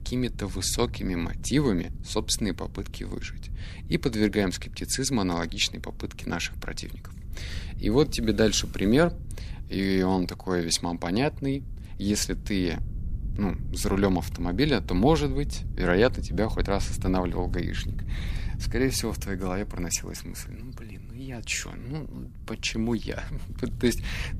высокими мотивами собственные попытки выжить и подвергаем скептицизму аналогичные попытки наших противников и вот тебе дальше пример и он такой весьма понятный если ты ну, за рулем автомобиля, то может быть, вероятно, тебя хоть раз останавливал гаишник. Скорее всего, в твоей голове проносилась мысль: ну, блин, ну я чё, ну почему я? то есть,